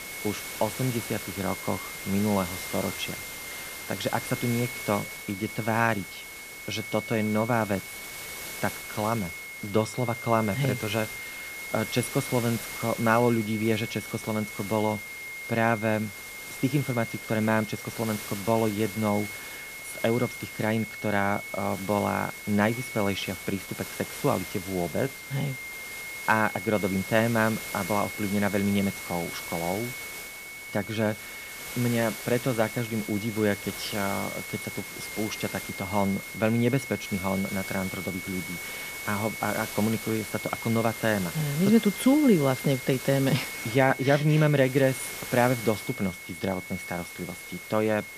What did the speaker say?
už v 80. rokoch minulého storočia. Takže, ak sa tu niekto ide tváriť, že toto je nová vec, tak klame. Doslova klame. Hej. Pretože Československo, málo ľudí vie, že Československo bolo práve z tých informácií, ktoré mám, Československo bolo jednou z európskych krajín, ktorá bola najvyspelejšia v prístupe k sexualite vôbec. Hej. A k rodovým témam. A bola ovplyvnená veľmi nemeckou školou. Takže mňa preto za každým udivuje, keď, keď sa tu spúšťa takýto hon, veľmi nebezpečný hon na transrodových ľudí a, ho, a komunikuje sa to ako nová téma. My to, sme tu cúvli vlastne v tej téme. Ja, ja vnímam regres práve v dostupnosti zdravotnej starostlivosti. To je